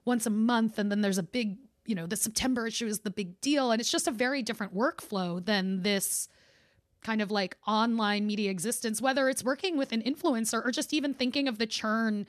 once a month. And then there's a big, you know, the September issue is the big deal. And it's just a very different workflow than this kind of like online media existence, whether it's working with an influencer or just even thinking of the churn